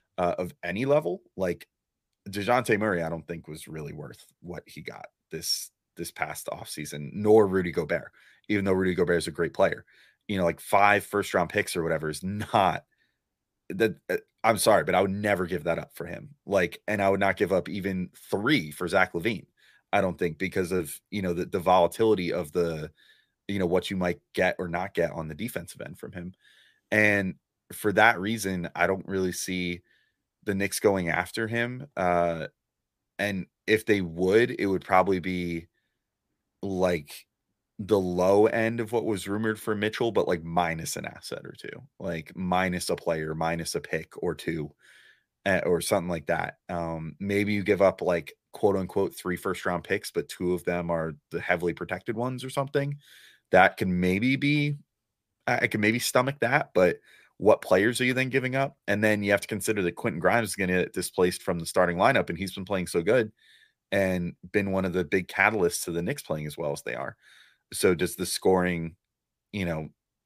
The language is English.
uh, of any level. Like DeJounte Murray, I don't think was really worth what he got this, this past offseason, nor Rudy Gobert, even though Rudy Gobert is a great player. You know, like five first round picks or whatever is not that I'm sorry, but I would never give that up for him. Like, and I would not give up even three for Zach Levine, I don't think, because of you know, the the volatility of the you know what you might get or not get on the defensive end from him. And for that reason, I don't really see the Knicks going after him. Uh and if they would, it would probably be like the low end of what was rumored for Mitchell, but like minus an asset or two, like minus a player, minus a pick or two or something like that. Um maybe you give up like quote unquote three first round picks, but two of them are the heavily protected ones or something. That can maybe be I can maybe stomach that, but what players are you then giving up? And then you have to consider that Quentin Grimes is going to get displaced from the starting lineup and he's been playing so good and been one of the big catalysts to the Knicks playing as well as they are. So does the scoring, you know,